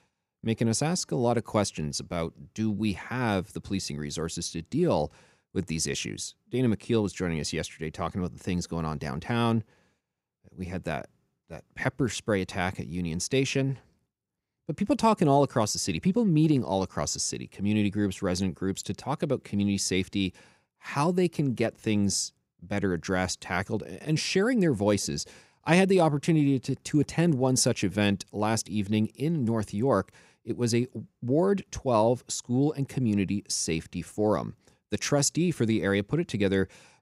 making us ask a lot of questions about do we have the policing resources to deal with these issues? Dana McKeel was joining us yesterday talking about the things going on downtown. We had that, that pepper spray attack at Union Station but people talking all across the city people meeting all across the city community groups resident groups to talk about community safety how they can get things better addressed tackled and sharing their voices i had the opportunity to, to attend one such event last evening in north york it was a ward 12 school and community safety forum the trustee for the area put it together,